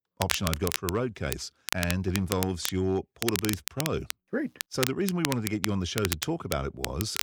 option I've got for a road case. And it involves your Porter Booth Pro. Great. So, the reason we wanted to get you on the show to talk about it was.